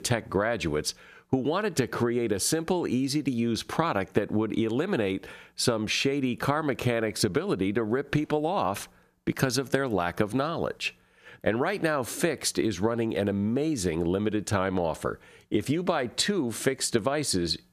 Tech graduates who wanted to create a simple, easy to use product that would eliminate some shady car mechanics' ability to rip people off because of their lack of knowledge. And right now, Fixed is running an amazing limited time offer. If you buy two Fixed devices,